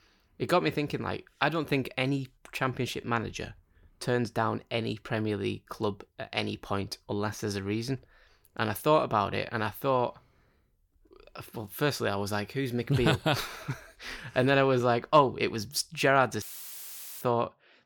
It got me thinking, like, I don't think any Championship manager turns down any Premier League club at any point unless there's a reason. And I thought about it and I thought, well, firstly, I was like, who's Mick Beale? and then I was like, oh, it was Gerard's assistant. thought